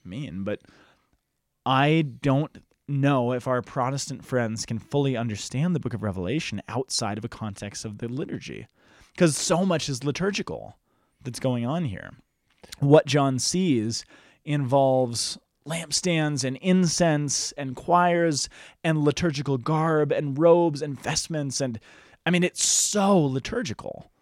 mean, but I don't know if our Protestant friends can fully understand the book of Revelation outside of a context of the liturgy. Because so much is liturgical that's going on here. What John sees involves Lampstands and incense and choirs and liturgical garb and robes and vestments and I mean it's so liturgical.